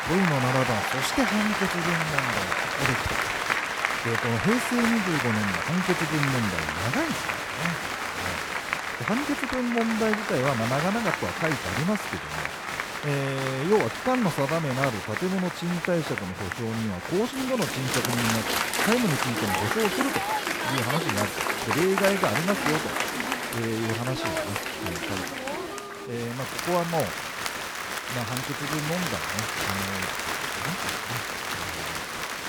問いの7番そして判決文問題ここできたとでこの平成25年の判決文問題長いんですねこれね。えー、で判決文問題自体は、まあ、長々とは書いてありますけども、えー、要は期間の定めのある建物賃貸借の保証人は更新後の賃借人の債務についても保証するという話があるとで例外がありますよという話を、ねえー、書いてありまして、えーまあ、ここはもう、まあ、判決文問題ね、あのー、なんていうのかな、えー